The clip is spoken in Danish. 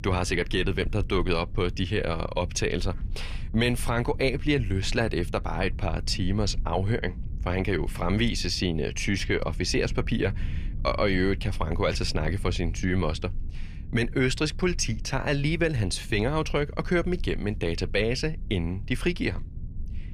Du har sikkert gættet, hvem der er dukket op på de her optagelser. Men Franco A. bliver løsladt efter bare et par timers afhøring, for han kan jo fremvise sine tyske officerspapirer, og i øvrigt kan Franco altså snakke for sine syge moster. Men østrisk politi tager alligevel hans fingeraftryk og kører dem igennem en database, inden de frigiver ham.